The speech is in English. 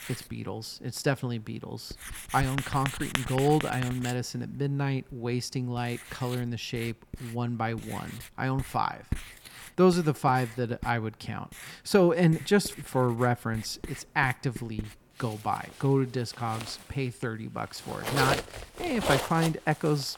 It's Beatles. It's definitely Beatles. I own Concrete and Gold. I own Medicine at Midnight, Wasting Light, Color in the Shape, One by One. I own five. Those are the five that I would count. So, and just for reference, it's actively go buy, go to Discogs, pay thirty bucks for it. Not hey, if I find Echoes,